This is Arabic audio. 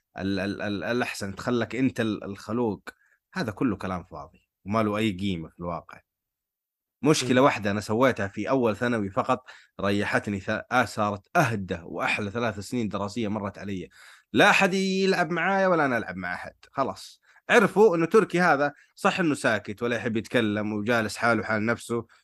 الاحسن ال- ال- ال- تخلك انت الخلوق هذا كله كلام فاضي وما له اي قيمه في الواقع مشكلة واحدة انا سويتها في اول ثانوي فقط ريحتني صارت اهدى واحلى ثلاث سنين دراسية مرت علي لا أحد يلعب معايا ولا انا العب مع احد خلاص عرفوا انه تركي هذا صح انه ساكت ولا يحب يتكلم وجالس حاله حال وحال نفسه